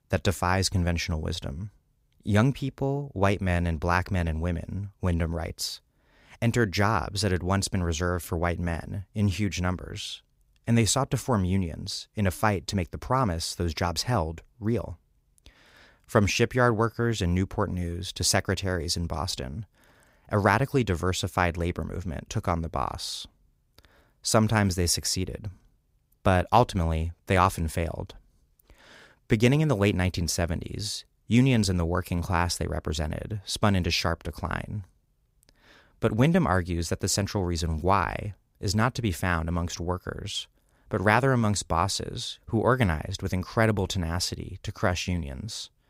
that defies conventional wisdom. Young people, white men, and black men and women, Wyndham writes, entered jobs that had once been reserved for white men in huge numbers. And they sought to form unions in a fight to make the promise those jobs held real. From shipyard workers in Newport News to secretaries in Boston, a radically diversified labor movement took on the boss. Sometimes they succeeded, but ultimately they often failed. Beginning in the late 1970s, unions in the working class they represented spun into sharp decline. But Wyndham argues that the central reason why is not to be found amongst workers. But rather amongst bosses who organized with incredible tenacity to crush unions.